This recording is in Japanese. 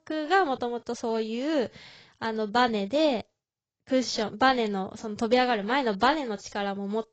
がもともとそういうあのバネでクッションバネのその飛び上がる前のバネの力も持